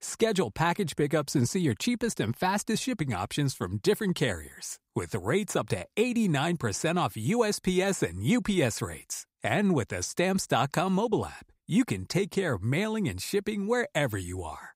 Schedule package pickups and see your cheapest and fastest shipping options from different carriers. With rates up to 89% off USPS and UPS rates. And with the Stamps.com mobile app, you can take care of mailing and shipping wherever you are.